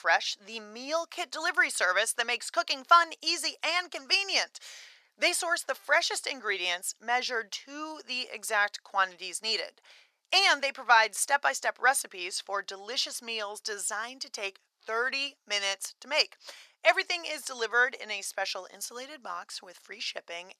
the meal kit delivery service that makes cooking fun, easy, and convenient. They source the freshest ingredients measured to the exact quantities needed. And they provide step-by-step recipes for delicious meals designed to take 30 minutes to make. Everything is delivered in a special insulated box with free shipping